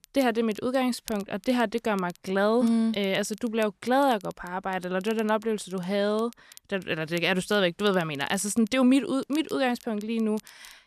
det her, det er mit udgangspunkt, og det her, det gør mig glad. Mm. Æ, altså, du bliver jo glad at gå på arbejde, eller det er den oplevelse, du havde, eller det er du stadigvæk, du ved, hvad jeg mener. Altså, sådan, det er jo mit, mit udgangspunkt lige nu.